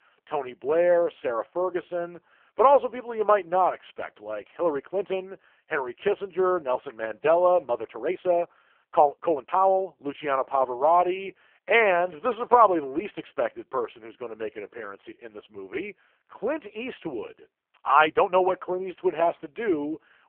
Tony Blair, Sarah Ferguson, but also people you might not expect, like Hillary Clinton, Henry Kissinger, Nelson Mandela, Mother Teresa. Colin Powell, Luciano Pavarotti, and this is probably the least expected person who's going to make an appearance in this movie Clint Eastwood. I don't know what Clint Eastwood has to do